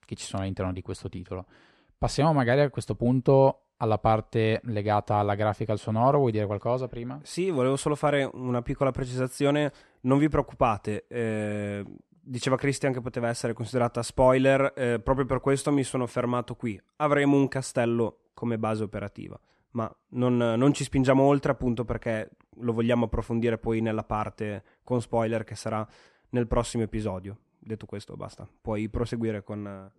che ci sono all'interno di questo titolo passiamo magari a questo punto alla parte legata alla grafica al sonoro vuoi dire qualcosa prima? sì volevo solo fare una piccola precisazione non vi preoccupate eh, diceva Cristian che poteva essere considerata spoiler eh, proprio per questo mi sono fermato qui avremo un castello come base operativa ma non, non ci spingiamo oltre appunto perché lo vogliamo approfondire poi nella parte con spoiler che sarà nel prossimo episodio. Detto questo basta. Puoi proseguire con...